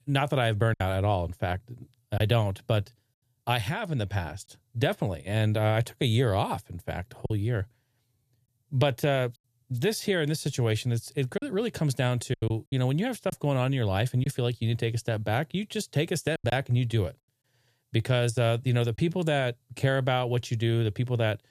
not that I have burnout at all. In fact, I don't, but I have in the past, definitely. And uh, I took a year off, in fact, a whole year. But uh, this here in this situation, it's, it really comes down to you know when you have stuff going on in your life and you feel like you need to take a step back, you just take a step back and you do it because uh, you know the people that care about what you do, the people that